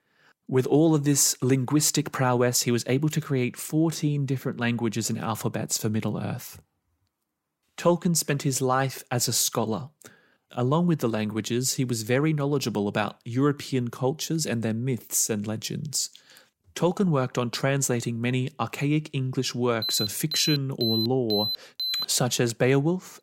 With all of this linguistic prowess, he was able to create 14 different languages and alphabets for Middle-earth. Tolkien spent his life as a scholar. Along with the languages, he was very knowledgeable about European cultures and their myths and legends. Tolkien worked on translating many archaic English works of fiction or lore, such as Beowulf